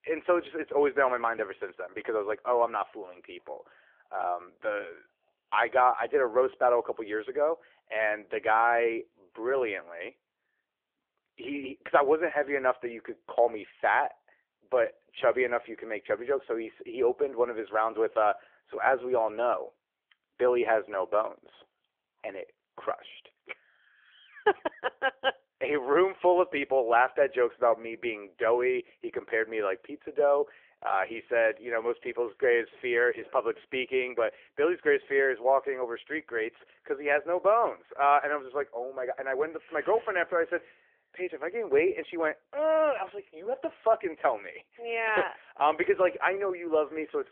and so it just it's always been on my mind ever since then because I was like, "Oh, I'm not fooling people." Um the I got I did a roast battle a couple years ago and the guy brilliantly he, he cuz I wasn't heavy enough that you could call me fat, but chubby enough you can make chubby jokes. So he he opened one of his rounds with uh so as we all know, Billy has no bones. And it crushed. A room full of people laughed at jokes about me being doughy. He compared me to, like pizza dough. Uh, he said, "You know, most people's greatest fear is public speaking, but Billy's greatest fear is walking over street grates because he has no bones." Uh, and I was just like, "Oh my god!" And I went up to my girlfriend after her. I said, "Paige, if I gain weight," and she went, Ugh. "I was like, you have to fucking tell me." Yeah. um, because like I know you love me, so